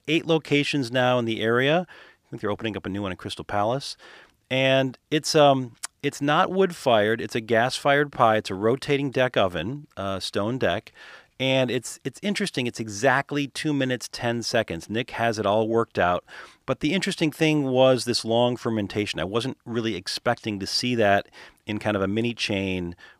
eight locations now in the area. I think they're opening up a new one in Crystal Palace. And it's um, it's not wood fired. It's a gas fired pie. It's a rotating deck oven, uh, stone deck. And it's it's interesting. It's exactly two minutes ten seconds. Nick has it all worked out. But the interesting thing was this long fermentation. I wasn't really expecting to see that in kind of a mini chain.